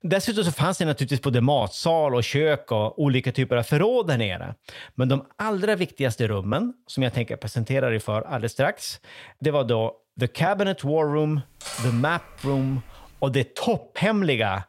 Dessutom så fanns det naturligtvis både matsal och kök och olika typer av förråd nere. Men de allra viktigaste rummen, som jag tänker presentera dig för alldeles strax, det var då the Cabinet War Room, the Map Room och det topphemliga